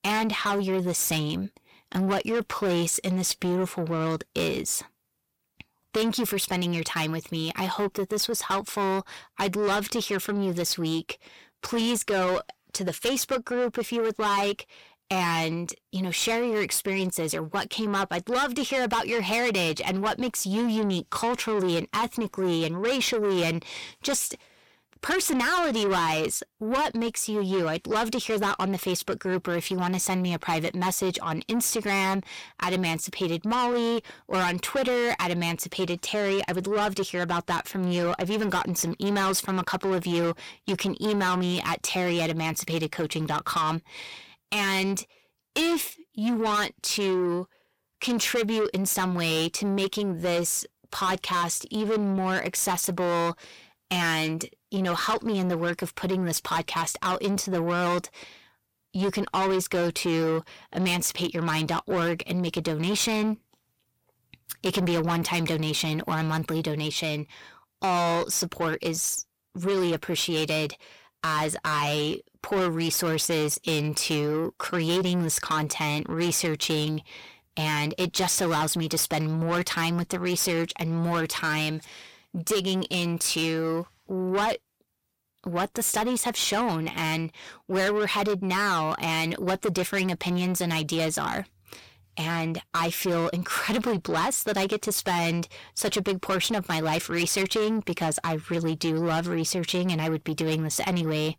and how you're the same and what your place in this beautiful world is. Thank you for spending your time with me. I hope that this was helpful. I'd love to hear from you this week. Please go to the Facebook group if you would like. And, you know, share your experiences or what came up. I'd love to hear about your heritage and what makes you unique culturally and ethnically and racially and just personality wise. What makes you you? I'd love to hear that on the Facebook group or if you want to send me a private message on Instagram at Emancipated Molly or on Twitter at Emancipated Terry. I would love to hear about that from you. I've even gotten some emails from a couple of you. You can email me at Terry at EmancipatedCoaching.com and if you want to contribute in some way to making this podcast even more accessible and you know help me in the work of putting this podcast out into the world you can always go to emancipateyourmind.org and make a donation it can be a one time donation or a monthly donation all support is really appreciated as i pour resources into creating this content, researching, and it just allows me to spend more time with the research and more time digging into what what the studies have shown and where we're headed now and what the differing opinions and ideas are. And I feel incredibly blessed that I get to spend such a big portion of my life researching because I really do love researching and I would be doing this anyway.